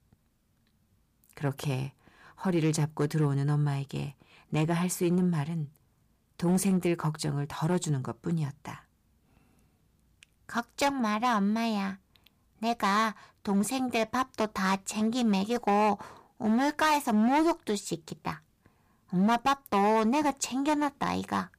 허리를 잡고 들어오는 엄마에게 내가 할수 있는 말은 동생들 걱정을 덜어주는 것뿐이었다. 걱정 마라, 엄마야. 내가 동생들 밥도 다 챙기 먹이고, 우물가에서 목욕도 시키다. 엄마 밥도 내가 챙겨놨다, 아이가.